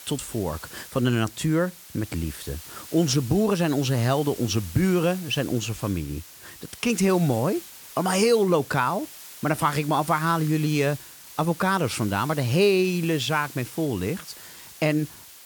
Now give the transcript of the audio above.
tot vork, van de natuur met liefde. Onze boeren zijn onze helden, onze buren zijn onze familie. Dat klinkt heel mooi, allemaal heel lokaal. Maar dan vraag ik me af waar halen jullie uh, avocados vandaan, waar de hele zaak mee vol ligt. En.